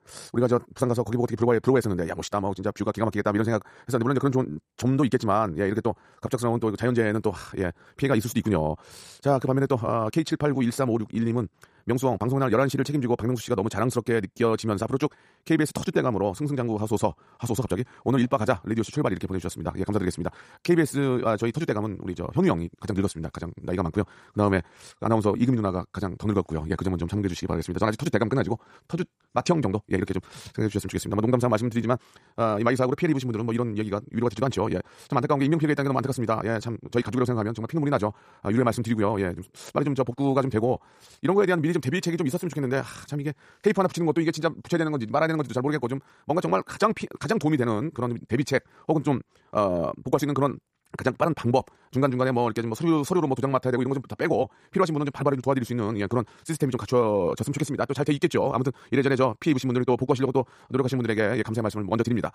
우리가 저, 부산 가서 거기 보고 되게 부러워해, 부러워했었는데, 야, 멋있다. 뭐, 진짜 뷰가 기가 막히겠다. 뭐, 이런 생각 했었는데, 물론 이제 그런 좋은 점도 있겠지만, 예, 이렇게 또, 갑작스러운 또, 이 자연재해는 또, 하, 예, 피해가 있을 수도 있군요. 자, 그 반면에 또, 아, K789-13561님은, 명수홍, 방송의 날 11시를 책임지고, 박명수 씨가 너무 자랑스럽게 느껴지면서, 앞으로 쭉, KBS 터줏대감으로, 승승장구 하소서, 하소서, 갑자기? 오늘 일박 가자, 라디오 씨 출발, 이렇게 보내주셨습니다. 예, 감사드리겠습니다. KBS와 저희 터주 대감은 우리 저 현우 형이 가장 늙었습니다. 가장 나이가 많고요. 그 다음에 아나운서 이금희 누나가 가장 더 늙었고요. 예, 그 점은 좀 참고 해주시기 바라겠습니다. 전 아직 터주 대감 끝나지고 터주 마티 형 정도 예 이렇게 좀 생각해 주셨으면 좋겠습니다. 뭐 농담상 말씀드리지만. 아, 이마이사고로 피해를 입으신 분들은 뭐 이런 이야기가 위로가 되지도 않죠. 예. 참 안타까운 게 인명피해가 있다는 게 너무 안타깝습니다. 예. 참, 저희 가족이라고 생각하면 정말 피눈물이 나죠. 아, 위로의 말씀 드리고요. 예. 좀 빨리 좀, 저, 복구가 좀 되고, 이런 거에 대한 미리 좀 대비책이 좀 있었으면 좋겠는데, 아, 참 이게 테이프 하나 붙이는 것도 이게 진짜 붙여야 되는 건지 말아야 되는 건지도 잘 모르겠고, 좀 뭔가 정말 가장 피, 가장 도움이 되는 그런 대비책, 혹은 좀, 어, 복구할 수 있는 그런 가장 빠른 방법. 중간중간에 뭐, 이렇게 좀 뭐, 서류, 서류로 뭐, 도장 맡아야 되고, 이런 거좀다 빼고, 필요하신 분은 좀 바로바로 좀 도와드릴 수 있는, 예, 그런 시스템이 좀 갖춰졌으면 좋겠습니다. 또잘돼 있겠죠. 아무튼, 이래저래 저, 피해 입으신 분들이 또 복구하시려고 또, 노력하시는 분들에게, 예, 감사의 말씀을 먼저 드립니다.